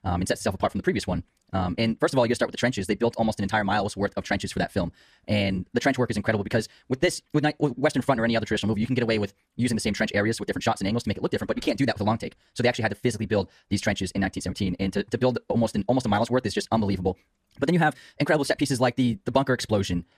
um, and sets itself apart from the previous one. Um, and first of all, you got to start with the trenches. They built almost an entire miles worth of trenches for that film, and the trench work is incredible because. With this, with night, with Western Front, or any other traditional movie, you can get away with using the same trench areas with different shots and angles to make it look different. But you can't do that with a long take. So they actually had to physically build these trenches in 1917, and to, to build almost an, almost a mile's worth is just unbelievable. But then you have incredible set pieces like the the bunker explosion,